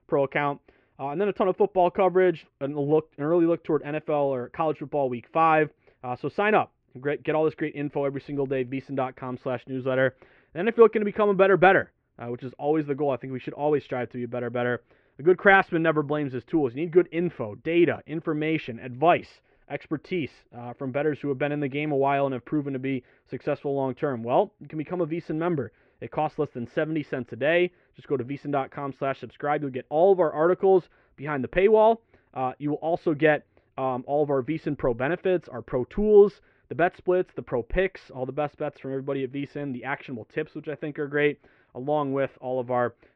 Pro account, uh, and then a ton of football coverage. And a look, an early look toward NFL or college football week five. Uh, so sign up, get all this great info every single day. Veasan.com newsletter. And if you're looking to become a better, better, uh, which is always the goal, I think we should always strive to be a better, better. A good craftsman never blames his tools. You need good info, data, information, advice, expertise uh, from betters who have been in the game a while and have proven to be successful long-term. Well, you can become a Veasan member. It costs less than seventy cents a day. Just go to Veasan.com/slash/subscribe. You'll get all of our articles behind the paywall. Uh, you will also get um, all of our Veasan Pro benefits, our Pro tools. The bet splits, the pro picks, all the best bets from everybody at VEASAN, the actionable tips, which I think are great, along with all of our